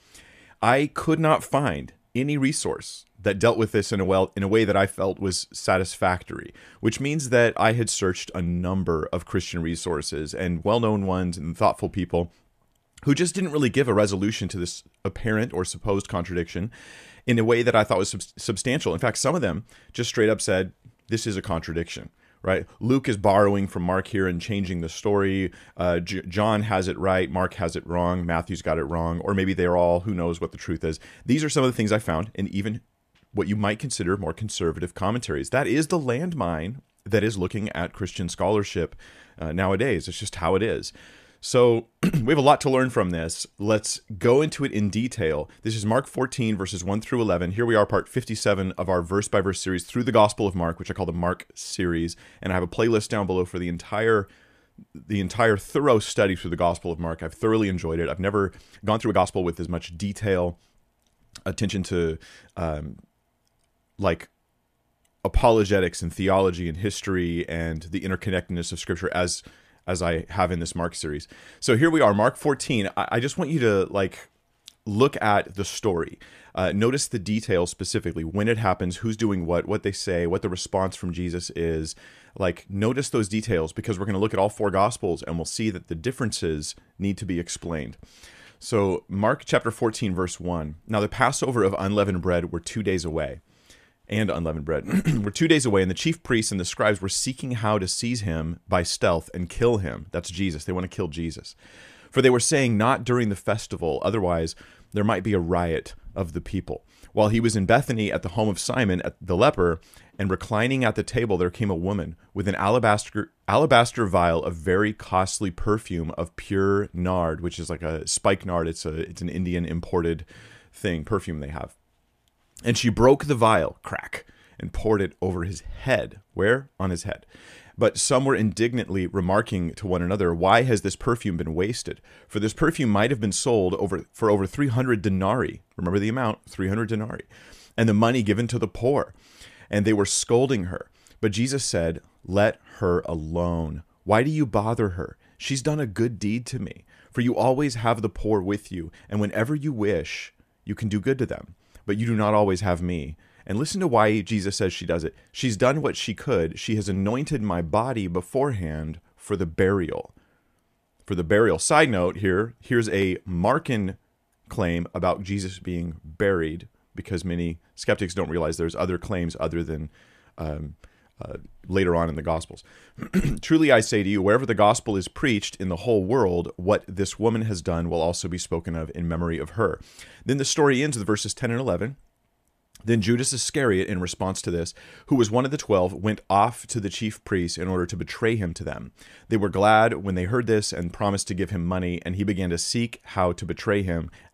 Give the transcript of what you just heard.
I could not find any resource that dealt with this in a well, in a way that I felt was satisfactory, which means that I had searched a number of Christian resources and well-known ones and thoughtful people who just didn't really give a resolution to this apparent or supposed contradiction in a way that I thought was substantial. In fact, some of them just straight up said this is a contradiction right luke is borrowing from mark here and changing the story uh, J- john has it right mark has it wrong matthew's got it wrong or maybe they're all who knows what the truth is these are some of the things i found and even what you might consider more conservative commentaries that is the landmine that is looking at christian scholarship uh, nowadays it's just how it is so we have a lot to learn from this let's go into it in detail this is mark 14 verses 1 through 11 here we are part 57 of our verse by verse series through the gospel of mark which i call the mark series and i have a playlist down below for the entire the entire thorough study through the gospel of mark i've thoroughly enjoyed it i've never gone through a gospel with as much detail attention to um like apologetics and theology and history and the interconnectedness of scripture as as I have in this Mark series, so here we are, Mark fourteen. I, I just want you to like look at the story. Uh, notice the details specifically when it happens, who's doing what, what they say, what the response from Jesus is. Like notice those details because we're going to look at all four Gospels and we'll see that the differences need to be explained. So Mark chapter fourteen verse one. Now the Passover of unleavened bread were two days away. And unleavened bread were two days away, and the chief priests and the scribes were seeking how to seize him by stealth and kill him. That's Jesus. They want to kill Jesus. For they were saying, Not during the festival, otherwise there might be a riot of the people. While he was in Bethany at the home of Simon, the leper, and reclining at the table, there came a woman with an alabaster alabaster vial of very costly perfume of pure nard, which is like a spike nard. It's a it's an Indian imported thing, perfume they have. And she broke the vial, crack, and poured it over his head. Where? On his head. But some were indignantly remarking to one another, Why has this perfume been wasted? For this perfume might have been sold over, for over 300 denarii. Remember the amount, 300 denarii. And the money given to the poor. And they were scolding her. But Jesus said, Let her alone. Why do you bother her? She's done a good deed to me. For you always have the poor with you, and whenever you wish, you can do good to them. But you do not always have me. And listen to why Jesus says she does it. She's done what she could. She has anointed my body beforehand for the burial. For the burial. Side note here here's a Markin claim about Jesus being buried because many skeptics don't realize there's other claims other than. Um, uh, later on in the Gospels. Truly I say to you, wherever the Gospel is preached in the whole world, what this woman has done will also be spoken of in memory of her. Then the story ends with verses 10 and 11. Then Judas Iscariot, in response to this, who was one of the twelve, went off to the chief priests in order to betray him to them. They were glad when they heard this and promised to give him money, and he began to seek how to betray him